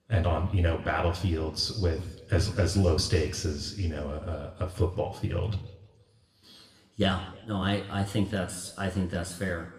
and on you know battlefields with as as low stakes as you know a, a football field. Yeah. No, I, I think that's I think that's fair.